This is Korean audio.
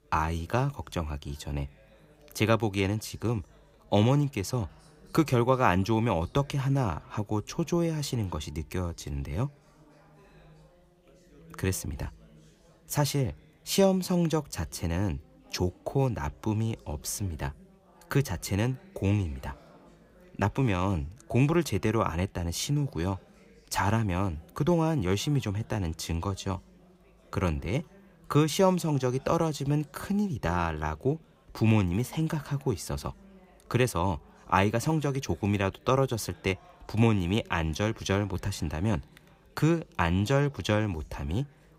아이가 걱정하기 전에 제가 보기에는 지금 어머님께서 그 결과가 안 좋으면 어떻게 하나 하고 초조해 하시는 것이 느껴지는데요. 그랬습니다. 사실, 시험 성적 자체는 좋고 나쁨이 없습니다. 그 자체는 공입니다. 나쁘면 공부를 제대로 안 했다는 신호고요. 잘하면 그동안 열심히 좀 했다는 증거죠. 그런데 그 시험 성적이 떨어지면 큰일이다라고 부모님이 생각하고 있어서 그래서 아이가 성적이 조금이라도 떨어졌을 때 부모님이 안절부절못하신다면 그 안절부절못함이